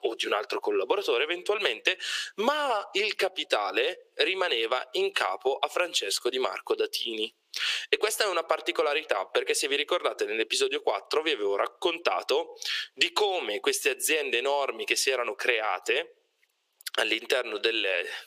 o di un altro collaboratore eventualmente, ma il capitale rimaneva in capo a Francesco Di Marco Datini. E questa è una particolarità perché se vi ricordate, nell'episodio 4, vi avevo raccontato di come queste aziende enormi che si erano create. All'interno delle,